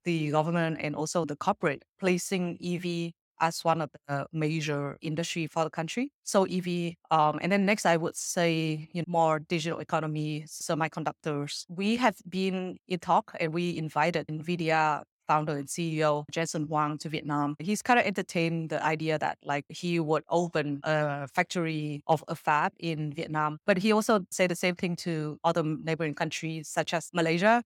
the government and also the corporate placing ev as one of the major industry for the country so ev um, and then next i would say you know, more digital economy semiconductors we have been in talk and we invited nvidia founder and CEO Jensen Huang to Vietnam. He's kind of entertained the idea that like he would open a factory of a fab in Vietnam. But he also said the same thing to other neighboring countries such as Malaysia.